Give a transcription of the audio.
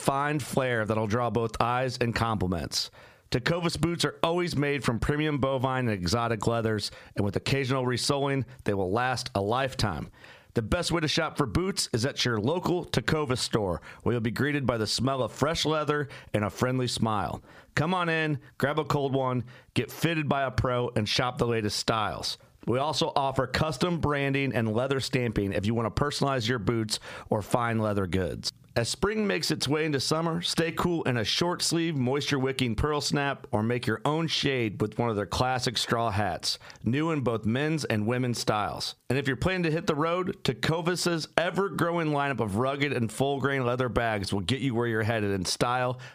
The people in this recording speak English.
flair that'll draw both eyes and compliments takova's boots are always made from premium bovine and exotic leathers and with occasional resoling they will last a lifetime the best way to shop for boots is at your local takova store where you'll be greeted by the smell of fresh leather and a friendly smile Come on in, grab a cold one, get fitted by a pro, and shop the latest styles. We also offer custom branding and leather stamping if you want to personalize your boots or fine leather goods. As spring makes its way into summer, stay cool in a short-sleeve, moisture-wicking Pearl Snap, or make your own shade with one of their classic straw hats, new in both men's and women's styles. And if you're planning to hit the road, Tecovis's ever-growing lineup of rugged and full-grain leather bags will get you where you're headed in style